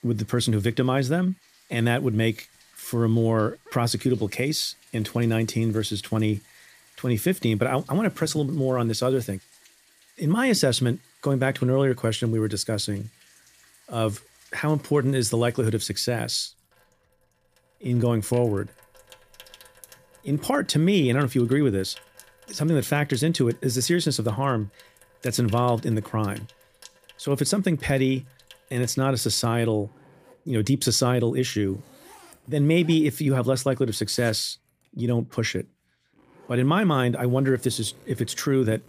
with the person who victimized them and that would make for a more prosecutable case in 2019 versus 20, 2015. But I, I want to press a little bit more on this other thing. In my assessment, going back to an earlier question we were discussing of how important is the likelihood of success in going forward, in part to me, and I don't know if you agree with this, something that factors into it is the seriousness of the harm that's involved in the crime. So if it's something petty and it's not a societal, you know, deep societal issue. Then maybe if you have less likelihood of success, you don't push it. But in my mind, I wonder if this is if it's true that,